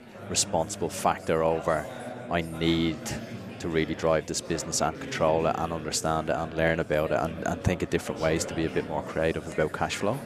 responsible factor over I need to really drive this business and control it and understand it and learn about it and, and think of different ways to be a bit more creative about cash flow.